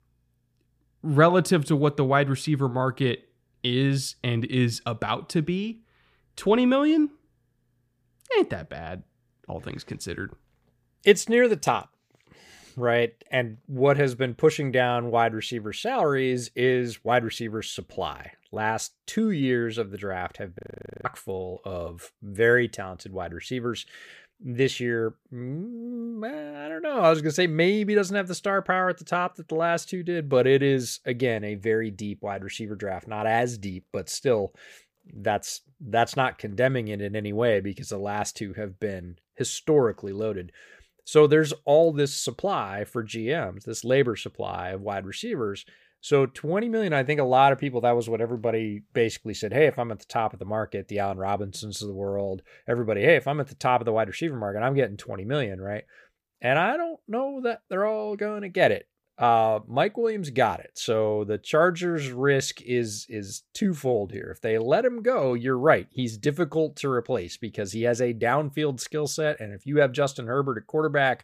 relative to what the wide receiver market is and is about to be, 20 million ain't that bad, all things considered. It's near the top, right? And what has been pushing down wide receiver salaries is wide receiver supply. Last two years of the draft have been chock full of very talented wide receivers this year i don't know i was going to say maybe doesn't have the star power at the top that the last two did but it is again a very deep wide receiver draft not as deep but still that's that's not condemning it in any way because the last two have been historically loaded so there's all this supply for gms this labor supply of wide receivers so twenty million, I think a lot of people that was what everybody basically said. Hey, if I'm at the top of the market, the Allen Robinsons of the world, everybody. Hey, if I'm at the top of the wide receiver market, I'm getting twenty million, right? And I don't know that they're all going to get it. Uh, Mike Williams got it, so the Chargers' risk is is twofold here. If they let him go, you're right, he's difficult to replace because he has a downfield skill set, and if you have Justin Herbert at quarterback,